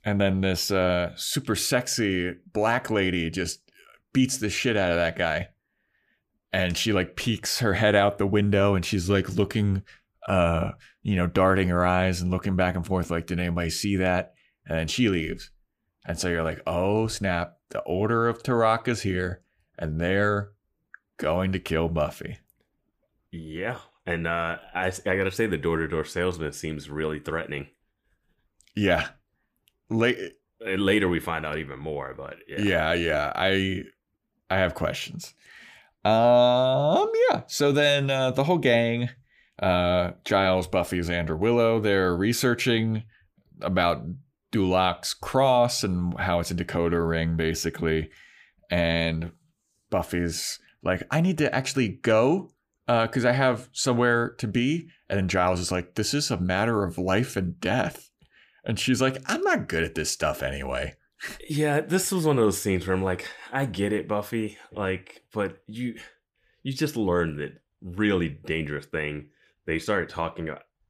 and then this uh super sexy black lady just beats the shit out of that guy and she like peeks her head out the window and she's like looking uh, you know, darting her eyes and looking back and forth, like, did anybody see that? And then she leaves, and so you're like, oh snap, the Order of Tarak is here, and they're going to kill Buffy. Yeah, and uh, I I gotta say, the door to door salesman seems really threatening. Yeah. La- later, we find out even more, but yeah. yeah, yeah, I I have questions. Um, yeah. So then uh, the whole gang. Uh, Giles, Buffy, Andrew Willow—they're researching about Dulac's cross and how it's a decoder ring, basically. And Buffy's like, "I need to actually go, uh, because I have somewhere to be." And then Giles is like, "This is a matter of life and death." And she's like, "I'm not good at this stuff, anyway." Yeah, this was one of those scenes where I'm like, "I get it, Buffy. Like, but you—you you just learned that really dangerous thing." They started talking. About,